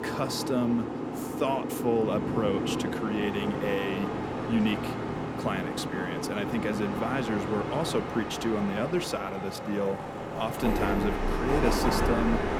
custom, thoughtful approach to creating a unique client experience. And I think as advisors, we're also preached to on the other side of this deal, oftentimes, of create a system